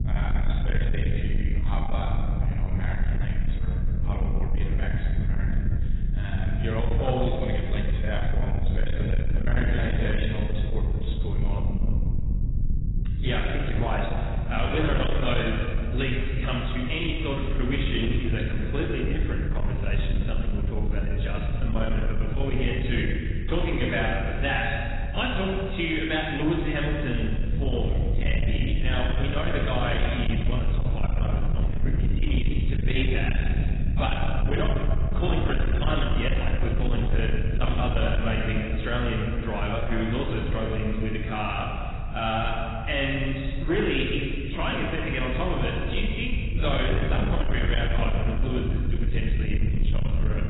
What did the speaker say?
uh, and especially if you have that you know american links or Paddle Award being a Mexican American. Um, you're always going to get linked to F1, especially with the Americanization of the sport that's going on at the moment. Yeah, I think you're right. Uh, whether or not those links come to any sort of fruition is a completely different conversation, something we'll talk about in just a moment. But before we get to talking about that, I'd like to talk to you about Lewis Hamilton's form, Campy. Now, we know the guy is one of the top five drivers on the grid, continues to be that. But we're not calling for his retirement yet, like we're calling for some other amazing Australian driver who is also struggling with a car. Uh, and really, he's trying his best to get on top of it. Do you think though? There's some commentary around. Oh, and Lewis is still potentially in, in shot for a